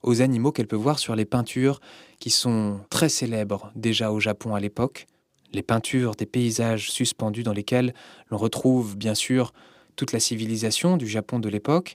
aux animaux qu'elle peut voir sur les peintures qui sont très célèbres déjà au Japon à l'époque, les peintures des paysages suspendus dans lesquels l'on retrouve bien sûr toute la civilisation du Japon de l'époque,